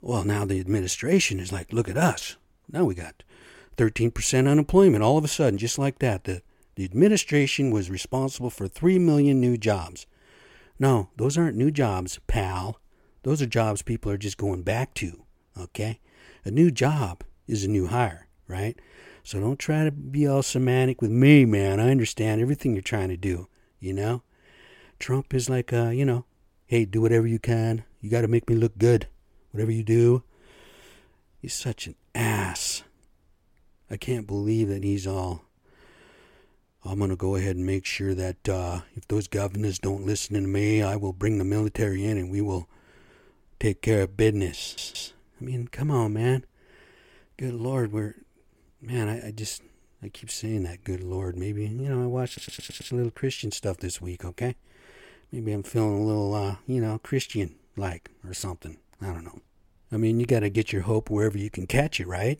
Well, now the administration is like, look at us. Now we got 13% unemployment. All of a sudden, just like that, the the administration was responsible for 3 million new jobs. No, those aren't new jobs, pal. Those are jobs people are just going back to, okay? A new job is a new hire, right? So don't try to be all semantic with me, man. I understand everything you're trying to do, you know? Trump is like, uh, you know, hey, do whatever you can. You got to make me look good, whatever you do. He's such an ass. I can't believe that he's all. I'm gonna go ahead and make sure that uh, if those governors don't listen to me, I will bring the military in and we will take care of business. I mean, come on, man. Good Lord, we're man. I, I just I keep saying that. Good Lord, maybe you know I watched a little Christian stuff this week. Okay, maybe I'm feeling a little uh, you know Christian like or something. I don't know. I mean, you got to get your hope wherever you can catch it,